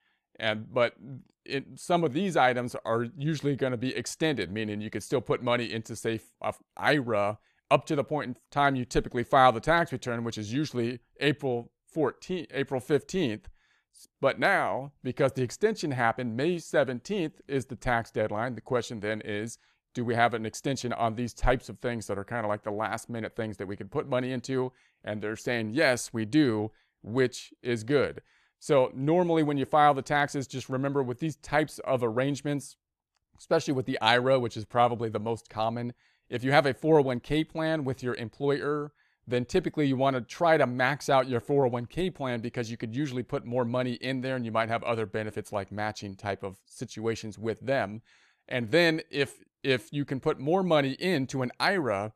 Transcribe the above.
And but it, some of these items are usually going to be extended, meaning you could still put money into, say, f- IRA up to the point in time you typically file the tax return, which is usually April fourteen, April fifteenth. But now, because the extension happened, May seventeenth is the tax deadline. The question then is, do we have an extension on these types of things that are kind of like the last minute things that we can put money into? And they're saying yes, we do, which is good. So normally, when you file the taxes, just remember with these types of arrangements, especially with the IRA, which is probably the most common. If you have a four oh one k plan with your employer, then typically you want to try to max out your four oh one k plan because you could usually put more money in there and you might have other benefits like matching type of situations with them and then if if you can put more money into an IRA